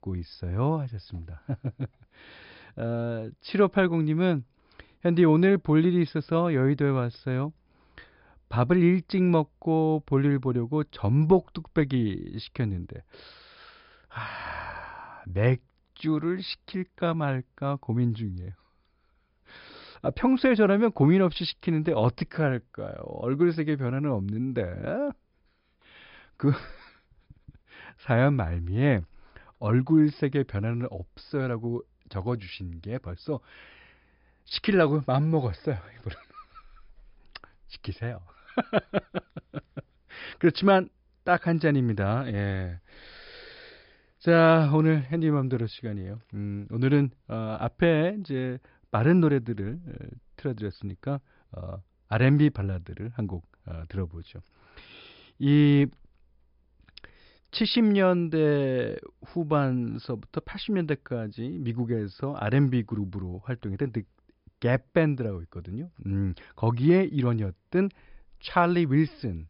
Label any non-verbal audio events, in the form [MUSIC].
있어요. 하셨습니다. [LAUGHS] 어, 7580 님은, 현디, 오늘 볼 일이 있어서 여의도에 왔어요. 밥을 일찍 먹고 볼일 보려고 전복뚝배기 시켰는데 아, 맥주를 시킬까 말까 고민 중이에요. 아, 평소에 저라면 고민 없이 시키는데 어떻게 할까요? 얼굴색의 변화는 없는데 그 사연 말미에 얼굴색의 변화는 없어요라고 적어주신 게 벌써 시키려고 마음먹었어요. 이분 [LAUGHS] 시키세요. [LAUGHS] 그렇지만 딱한 잔입니다 예. 자 오늘 핸디 맘들로 시간이에요 음, 오늘은 어, 앞에 이제 빠른 노래들을 어, 틀어드렸으니까 어, R&B 발라드를 한곡 어, 들어보죠 이 70년대 후반서부터 80년대까지 미국에서 R&B 그룹으로 활동했던 늦, 갭밴드라고 있거든요 음, 거기에 일원이었던 찰리 윌슨,